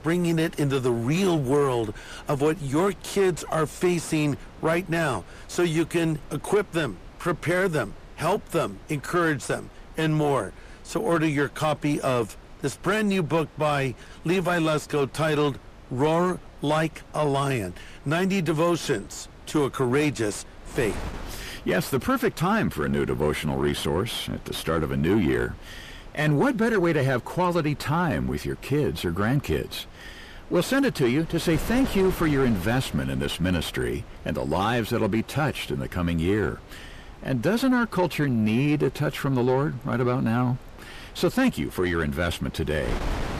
bringing it into the real world of what your kids are facing right now so you can equip them, prepare them Help them, encourage them, and more. So, order your copy of this brand new book by Levi Lesko titled Roar Like a Lion 90 Devotions to a Courageous Faith. Yes, yeah, the perfect time for a new devotional resource at the start of a new year. And what better way to have quality time with your kids or grandkids? We'll send it to you to say thank you for your investment in this ministry and the lives that will be touched in the coming year and doesn't our culture need a touch from the lord right about now so thank you for your investment today